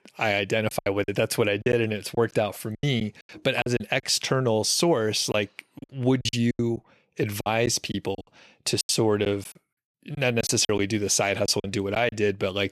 I identify with it. That's what I did, and it's worked out for me. But as an external source, like, would you advise people to sort of not necessarily do the side hustle and do what I did, but